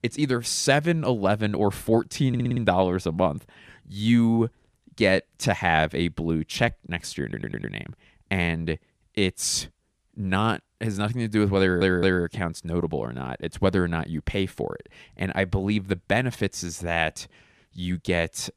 it's either 7 11 or $14 a month you get to have a blue check next to your name and it's not has nothing to do with whether your account's notable or not. It's whether or not you pay for it. And I believe the benefits is that you get